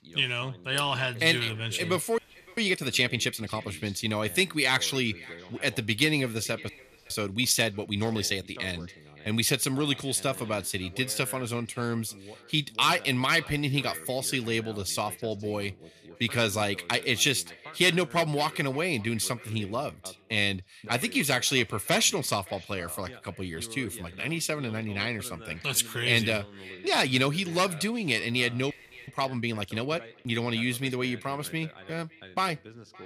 You know, they all had to and, do it eventually. And before you get to the championships and accomplishments, you know, I think we actually, at the beginning of this episode, we said what we normally say at the end. And we said some really cool stuff about city did stuff on his own terms. He, I, in my opinion, he got falsely labeled a softball boy because like, I, it's just, he had no problem walking away and doing something he loved. And I think he was actually a professional softball player for like a couple of years too, from like 97 to 99 or something. That's crazy. And uh, yeah, you know, he loved doing it and he had no problem being like, you know what? You don't want to use me the way you promised me. Yeah. Bye.